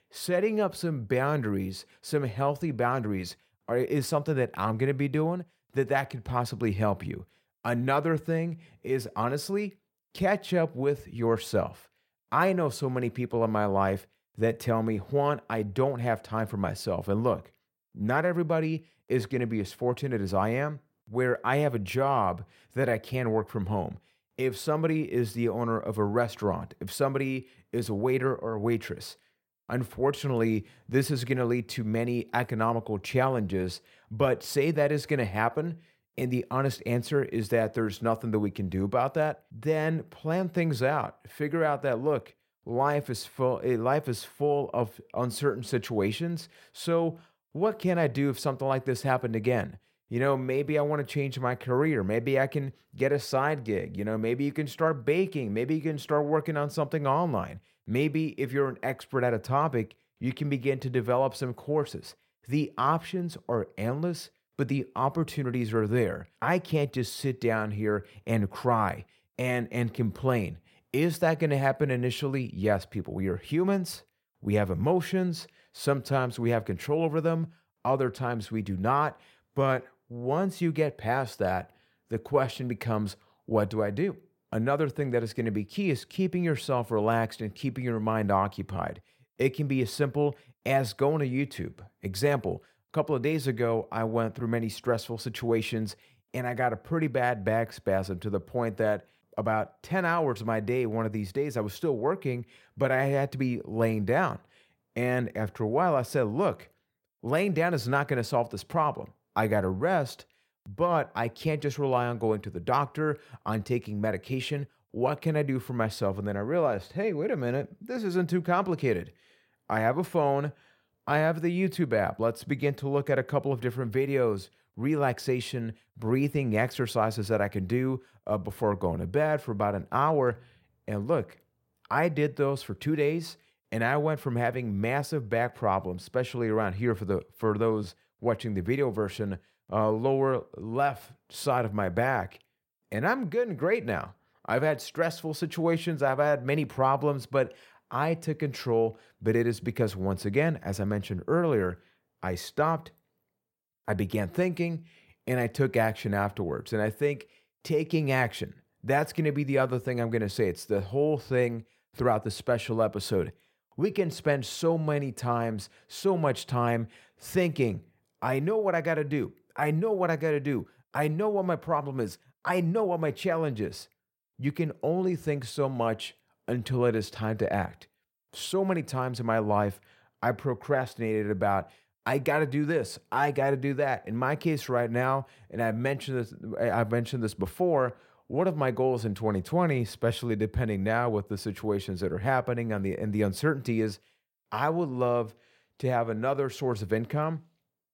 Setting up some boundaries, some healthy boundaries, are, is something that I'm going to be doing that that could possibly help you. Another thing is honestly catch up with yourself. I know so many people in my life that tell me, "Juan, I don't have time for myself." And look, not everybody is going to be as fortunate as I am, where I have a job that I can work from home. If somebody is the owner of a restaurant, if somebody is a waiter or a waitress. Unfortunately, this is going to lead to many economical challenges. But say that is going to happen and the honest answer is that there's nothing that we can do about that. Then plan things out. Figure out that look, life is full, life is full of uncertain situations. So what can I do if something like this happened again? You know maybe I want to change my career, maybe I can get a side gig, you know, maybe you can start baking, maybe you can start working on something online. Maybe if you're an expert at a topic, you can begin to develop some courses. The options are endless, but the opportunities are there. I can't just sit down here and cry and and complain. Is that going to happen initially? Yes, people, we're humans, we have emotions. Sometimes we have control over them, other times we do not, but once you get past that, the question becomes, what do I do? Another thing that is going to be key is keeping yourself relaxed and keeping your mind occupied. It can be as simple as going to YouTube. Example, a couple of days ago, I went through many stressful situations and I got a pretty bad back spasm to the point that about 10 hours of my day, one of these days, I was still working, but I had to be laying down. And after a while, I said, look, laying down is not going to solve this problem. I got a rest, but I can't just rely on going to the doctor, on taking medication. What can I do for myself? And then I realized, "Hey, wait a minute. This isn't too complicated. I have a phone. I have the YouTube app. Let's begin to look at a couple of different videos, relaxation breathing exercises that I can do uh, before going to bed for about an hour." And look, I did those for 2 days, and I went from having massive back problems, especially around here for the for those Watching the video version, uh, lower left side of my back. And I'm good and great now. I've had stressful situations. I've had many problems, but I took control. But it is because, once again, as I mentioned earlier, I stopped, I began thinking, and I took action afterwards. And I think taking action, that's gonna be the other thing I'm gonna say. It's the whole thing throughout the special episode. We can spend so many times, so much time thinking. I know what I gotta do. I know what I gotta do. I know what my problem is. I know what my challenge is. You can only think so much until it is time to act. So many times in my life, I procrastinated about, I gotta do this, I gotta do that. In my case right now, and I've mentioned, mentioned this before, one of my goals in 2020, especially depending now with the situations that are happening and the, and the uncertainty, is I would love to have another source of income.